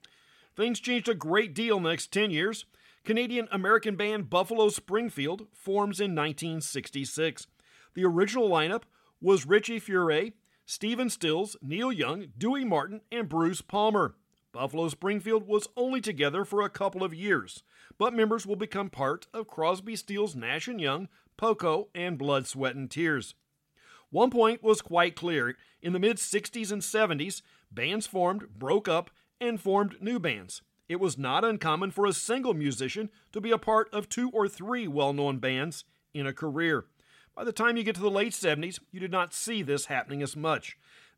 Things changed a great deal in the next 10 years. Canadian American band Buffalo Springfield forms in 1966. The original lineup, was richie Fure, steven stills neil young dewey martin and bruce palmer buffalo springfield was only together for a couple of years but members will become part of crosby steel's nash and young poco and blood sweat and tears. one point was quite clear in the mid sixties and seventies bands formed broke up and formed new bands it was not uncommon for a single musician to be a part of two or three well-known bands in a career. By the time you get to the late 70s, you did not see this happening as much.